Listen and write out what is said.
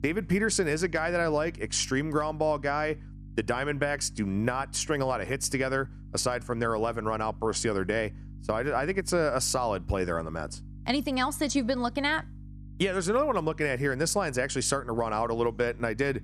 David Peterson is a guy that I like, extreme ground ball guy. The Diamondbacks do not string a lot of hits together aside from their 11 run outburst the other day. So I, I think it's a, a solid play there on the Mets. Anything else that you've been looking at? Yeah, there's another one I'm looking at here, and this line's actually starting to run out a little bit, and I did